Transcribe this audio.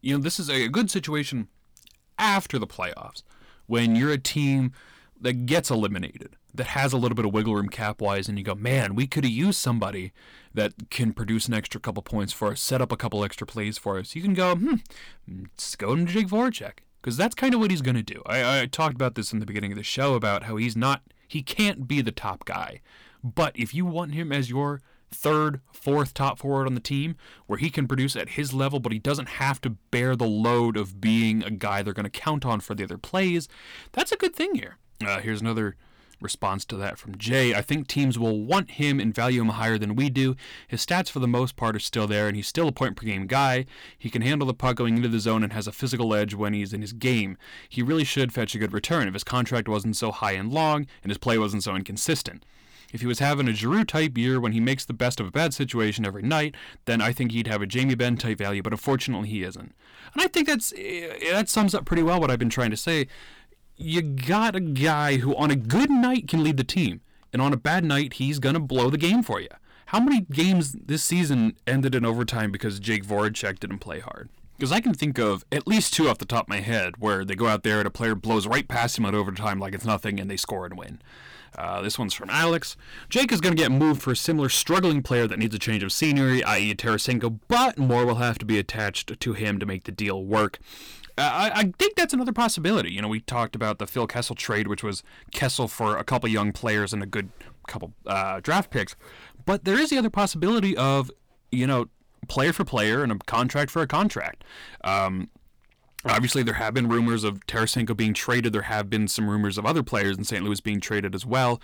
you know, this is a good situation after the playoffs when you're a team that gets eliminated, that has a little bit of wiggle room cap wise, and you go, man, we could have used somebody that can produce an extra couple points for us, set up a couple extra plays for us. You can go, hmm, let's go to Jake Voracek. Because that's kind of what he's going to do. I, I talked about this in the beginning of the show about how he's not. He can't be the top guy. But if you want him as your third, fourth top forward on the team, where he can produce at his level, but he doesn't have to bear the load of being a guy they're going to count on for the other plays, that's a good thing here. Uh, here's another. Response to that from Jay: I think teams will want him and value him higher than we do. His stats, for the most part, are still there, and he's still a point per game guy. He can handle the puck going into the zone and has a physical edge when he's in his game. He really should fetch a good return if his contract wasn't so high and long, and his play wasn't so inconsistent. If he was having a Giroux-type year when he makes the best of a bad situation every night, then I think he'd have a Jamie ben type value. But unfortunately, he isn't. And I think that's that sums up pretty well what I've been trying to say. You got a guy who, on a good night, can lead the team, and on a bad night, he's gonna blow the game for you. How many games this season ended in overtime because Jake Voracek didn't play hard? Because I can think of at least two off the top of my head where they go out there and a player blows right past him at overtime like it's nothing, and they score and win. Uh, this one's from Alex. Jake is gonna get moved for a similar struggling player that needs a change of scenery, i.e. A Tarasenko, but more will have to be attached to him to make the deal work. I think that's another possibility. You know, we talked about the Phil Kessel trade, which was Kessel for a couple of young players and a good couple uh, draft picks. But there is the other possibility of, you know, player for player and a contract for a contract. Um, obviously, there have been rumors of Tarasenko being traded. There have been some rumors of other players in St. Louis being traded as well,